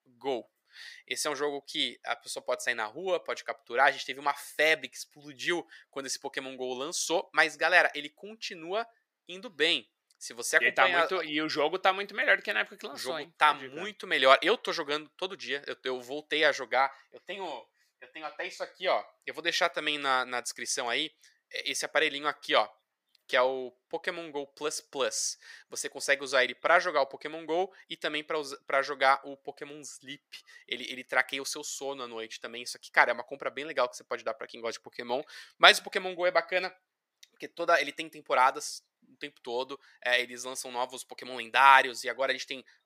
Go. Esse é um jogo que a pessoa pode sair na rua, pode capturar. A gente teve uma febre que explodiu quando esse Pokémon Go lançou, mas galera, ele continua indo bem. Se você acompanha... tá muito e o jogo tá muito melhor do que na época que lançou, o jogo hein, tá, tá muito melhor. Eu tô jogando todo dia, eu eu voltei a jogar. Eu tenho eu tenho até isso aqui, ó. Eu vou deixar também na, na descrição aí esse aparelhinho aqui, ó, que é o Pokémon Go Plus Plus. Você consegue usar ele para jogar o Pokémon Go e também para jogar o Pokémon Sleep. Ele ele traqueia o seu sono à noite também. Isso aqui, cara, é uma compra bem legal que você pode dar para quem gosta de Pokémon. Mas o Pokémon Go é bacana. Que toda ele tem temporadas o tempo todo é, eles lançam novos Pokémon lendários e agora a gente tem